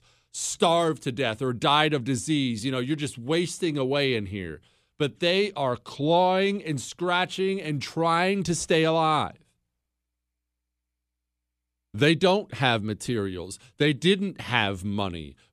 Starved to death or died of disease. You know, you're just wasting away in here. But they are clawing and scratching and trying to stay alive. They don't have materials. They didn't have money,